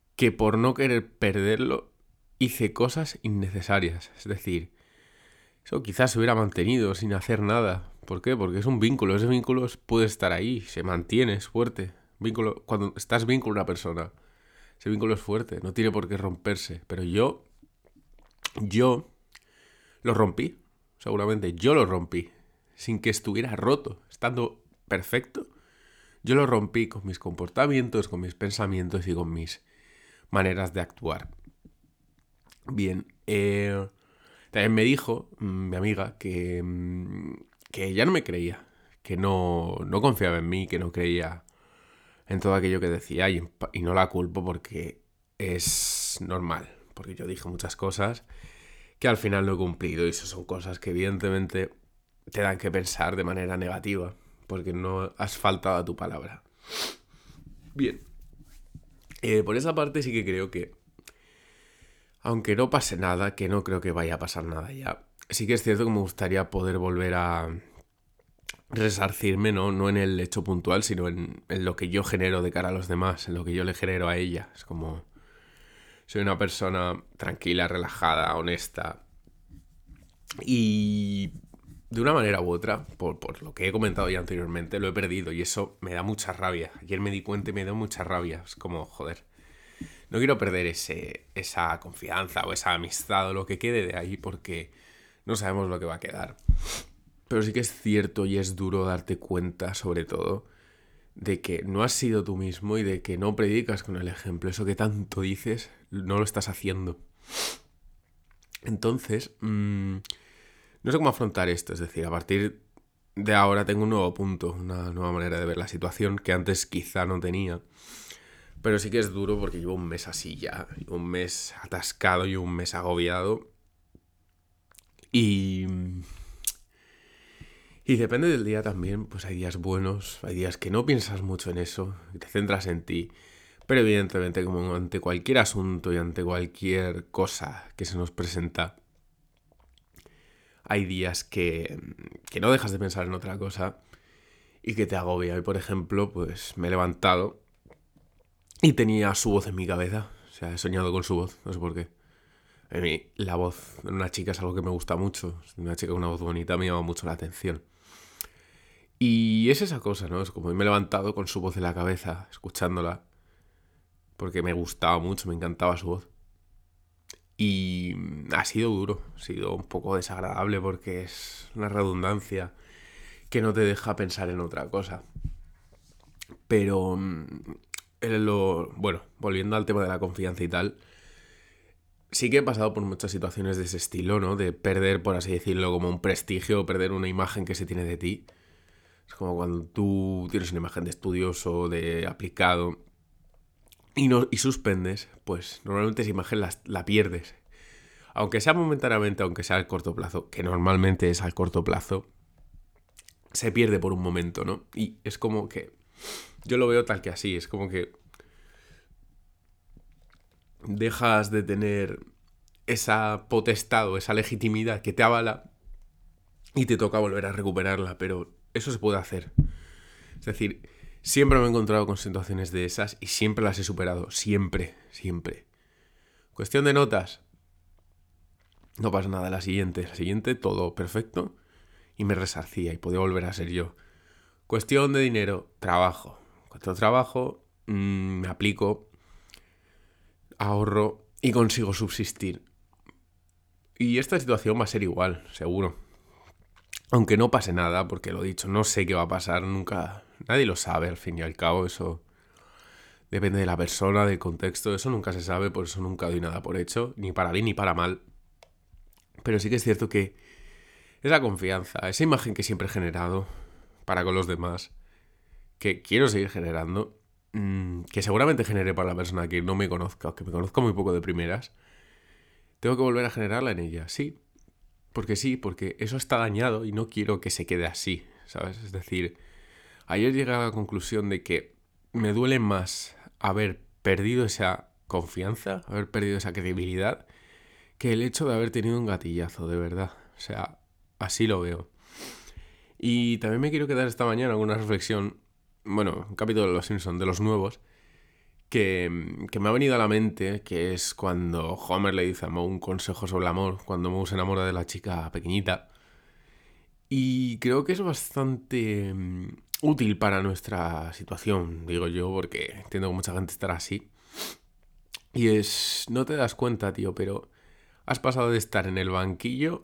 que por no querer perderlo... Hice cosas innecesarias. Es decir, eso quizás se hubiera mantenido sin hacer nada. ¿Por qué? Porque es un vínculo. Ese vínculo puede estar ahí. Se mantiene, es fuerte. Vínculo, cuando estás vínculo con una persona, ese vínculo es fuerte. No tiene por qué romperse. Pero yo, yo lo rompí. Seguramente yo lo rompí. Sin que estuviera roto, estando perfecto. Yo lo rompí con mis comportamientos, con mis pensamientos y con mis maneras de actuar. Bien, eh, también me dijo mmm, mi amiga que ya mmm, que no me creía, que no, no confiaba en mí, que no creía en todo aquello que decía y, y no la culpo porque es normal, porque yo dije muchas cosas que al final no he cumplido y eso son cosas que evidentemente te dan que pensar de manera negativa, porque no has faltado a tu palabra. Bien, eh, por esa parte sí que creo que... Aunque no pase nada, que no creo que vaya a pasar nada ya. Sí que es cierto que me gustaría poder volver a resarcirme, ¿no? No en el hecho puntual, sino en, en lo que yo genero de cara a los demás, en lo que yo le genero a ella. Es como. Soy una persona tranquila, relajada, honesta. Y de una manera u otra, por, por lo que he comentado ya anteriormente, lo he perdido y eso me da mucha rabia. Ayer me di cuenta y me dio mucha rabia. Es como, joder. No quiero perder ese, esa confianza o esa amistad o lo que quede de ahí porque no sabemos lo que va a quedar. Pero sí que es cierto y es duro darte cuenta sobre todo de que no has sido tú mismo y de que no predicas con el ejemplo. Eso que tanto dices no lo estás haciendo. Entonces, mmm, no sé cómo afrontar esto. Es decir, a partir de ahora tengo un nuevo punto, una nueva manera de ver la situación que antes quizá no tenía. Pero sí que es duro porque llevo un mes así ya, y un mes atascado y un mes agobiado. Y. Y depende del día también, pues hay días buenos, hay días que no piensas mucho en eso, que te centras en ti. Pero evidentemente, como ante cualquier asunto y ante cualquier cosa que se nos presenta, hay días que, que no dejas de pensar en otra cosa y que te agobia. Hoy, por ejemplo, pues me he levantado. Y tenía su voz en mi cabeza. O sea, he soñado con su voz. No sé por qué. A mí la voz de una chica es algo que me gusta mucho. Una chica con una voz bonita me llama mucho la atención. Y es esa cosa, ¿no? Es como me he levantado con su voz en la cabeza escuchándola. Porque me gustaba mucho, me encantaba su voz. Y ha sido duro, ha sido un poco desagradable porque es una redundancia que no te deja pensar en otra cosa. Pero... Lo, bueno, volviendo al tema de la confianza y tal, sí que he pasado por muchas situaciones de ese estilo, ¿no? De perder, por así decirlo, como un prestigio, perder una imagen que se tiene de ti. Es como cuando tú tienes una imagen de estudioso, de aplicado, y, no, y suspendes, pues normalmente esa imagen la, la pierdes. Aunque sea momentáneamente, aunque sea al corto plazo, que normalmente es al corto plazo, se pierde por un momento, ¿no? Y es como que... Yo lo veo tal que así, es como que dejas de tener esa potestad o esa legitimidad que te avala y te toca volver a recuperarla, pero eso se puede hacer. Es decir, siempre me he encontrado con situaciones de esas y siempre las he superado, siempre, siempre. Cuestión de notas: no pasa nada, la siguiente, la siguiente, todo perfecto y me resarcía y podía volver a ser yo. Cuestión de dinero, trabajo. Cuando trabajo, mmm, me aplico, ahorro y consigo subsistir. Y esta situación va a ser igual, seguro. Aunque no pase nada, porque lo he dicho, no sé qué va a pasar, nunca... Nadie lo sabe, al fin y al cabo, eso depende de la persona, del contexto, eso nunca se sabe, por eso nunca doy nada por hecho, ni para bien ni para mal. Pero sí que es cierto que es la confianza, esa imagen que siempre he generado. Para con los demás, que quiero seguir generando, mmm, que seguramente genere para la persona que no me conozca o que me conozco muy poco de primeras, tengo que volver a generarla en ella. Sí, porque sí, porque eso está dañado y no quiero que se quede así, ¿sabes? Es decir, ayer llegué a la conclusión de que me duele más haber perdido esa confianza, haber perdido esa credibilidad, que el hecho de haber tenido un gatillazo, de verdad. O sea, así lo veo y también me quiero quedar esta mañana alguna reflexión bueno un capítulo de Los Simpsons, de los nuevos que, que me ha venido a la mente que es cuando Homer le dice a Moe un consejo sobre el amor cuando Moe se enamora de la chica pequeñita y creo que es bastante útil para nuestra situación digo yo porque entiendo que mucha gente estará así y es no te das cuenta tío pero has pasado de estar en el banquillo